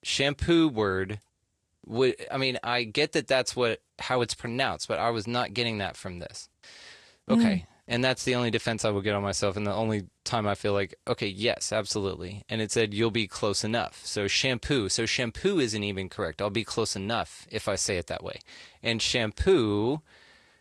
shampoo word w- I mean, I get that that's what how it's pronounced, but I was not getting that from this. okay. Mm-hmm. And that's the only defense I will get on myself. And the only time I feel like, okay, yes, absolutely. And it said, you'll be close enough. So shampoo. So shampoo isn't even correct. I'll be close enough if I say it that way. And shampoo